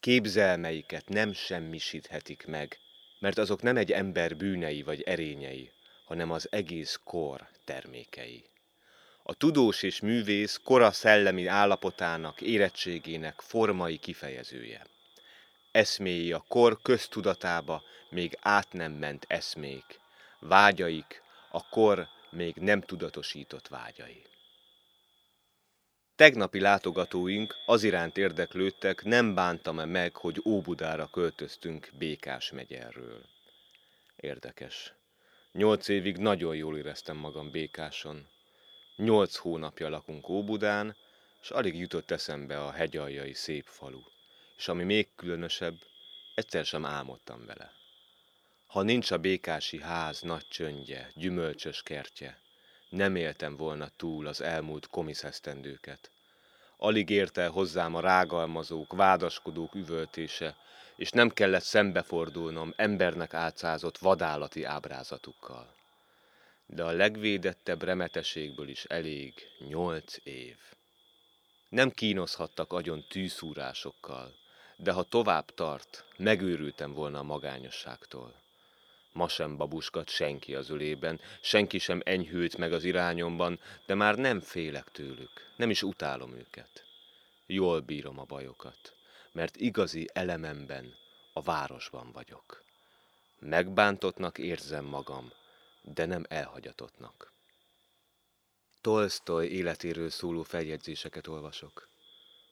képzelmeiket nem semmisíthetik meg, mert azok nem egy ember bűnei vagy erényei, hanem az egész kor termékei a tudós és művész kora szellemi állapotának, érettségének formai kifejezője. Eszméi a kor köztudatába még át nem ment eszmék, vágyaik a kor még nem tudatosított vágyai. Tegnapi látogatóink az iránt érdeklődtek, nem bántam-e meg, hogy Óbudára költöztünk Békás megyerről. Érdekes. Nyolc évig nagyon jól éreztem magam Békáson, Nyolc hónapja lakunk Óbudán, s alig jutott eszembe a hegyaljai szép falu, és ami még különösebb, egyszer sem álmodtam vele. Ha nincs a békási ház nagy csöndje, gyümölcsös kertje, nem éltem volna túl az elmúlt komi Alig ért el hozzám a rágalmazók, vádaskodók üvöltése, és nem kellett szembefordulnom embernek átszázott vadállati ábrázatukkal de a legvédettebb remeteségből is elég nyolc év. Nem kínozhattak agyon tűszúrásokkal, de ha tovább tart, megőrültem volna a magányosságtól. Ma sem babuskat senki az ülében, senki sem enyhült meg az irányomban, de már nem félek tőlük, nem is utálom őket. Jól bírom a bajokat, mert igazi elememben a városban vagyok. Megbántottnak érzem magam, de nem elhagyatottnak. Tolstoy életéről szóló feljegyzéseket olvasok.